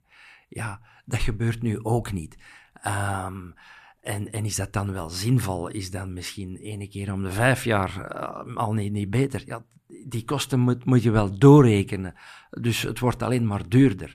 Ja, dat gebeurt nu ook niet. Um, en, en is dat dan wel zinvol? Is dat misschien ene keer om de vijf jaar uh, al niet, niet beter? Ja, die kosten moet, moet je wel doorrekenen. Dus het wordt alleen maar duurder.